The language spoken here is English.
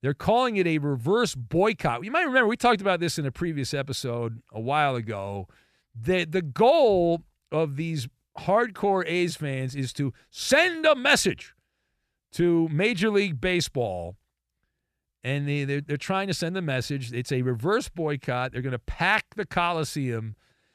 they're calling it a reverse boycott you might remember we talked about this in a previous episode a while ago that the goal of these hardcore a's fans is to send a message to Major League Baseball, and they—they're they're trying to send the message. It's a reverse boycott. They're going to pack the Coliseum